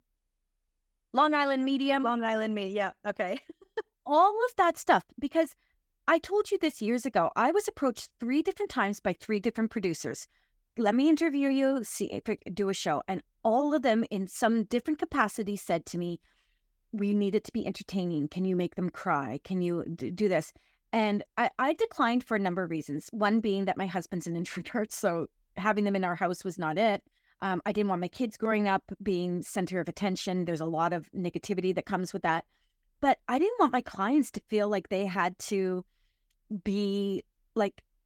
Long Island medium, Long Island media, yeah, okay. all of that stuff, because I told you this years ago, I was approached three different times by three different producers. Let me interview you, see if do a show. And all of them in some different capacity said to me, "We need it to be entertaining. Can you make them cry? Can you do this? And I, I declined for a number of reasons, one being that my husband's an introvert. so having them in our house was not it. Um, I didn't want my kids growing up being center of attention. There's a lot of negativity that comes with that. But I didn't want my clients to feel like they had to be, like,